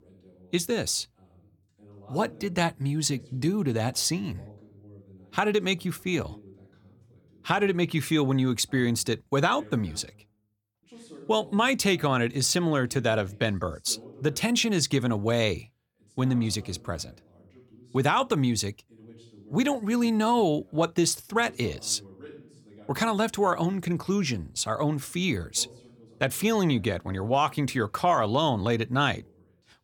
is this What did that music do to that scene? How did it make you feel? How did it make you feel when you experienced it without the music? Well, my take on it is similar to that of Ben Burtz the tension is given away when the music is present without the music we don't really know what this threat is we're kind of left to our own conclusions our own fears that feeling you get when you're walking to your car alone late at night